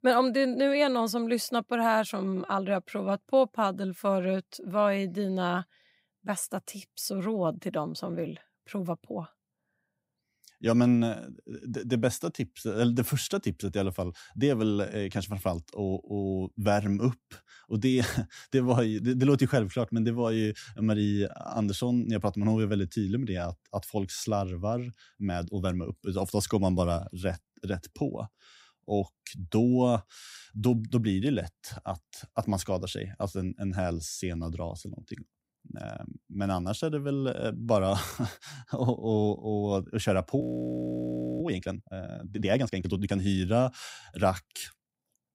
Men Om det nu är någon som lyssnar på det här som aldrig har provat på padel förut vad är dina bästa tips och råd till dem som vill prova på? Ja, men det, det bästa tipset, eller det första tipset i alla fall, det är väl eh, kanske framför att, att värma upp. Och det, det, var ju, det, det låter ju självklart, men det var ju Marie Andersson, när jag pratade med hon var väldigt tydlig med det, att, att folk slarvar med att värma upp. ofta går man bara rätt, rätt på. Och då, då, då blir det lätt att, att man skadar sig, alltså en, en hälsenad dras eller någonting. Men annars är det väl bara att köra på egentligen. Det är ganska enkelt och du kan hyra rack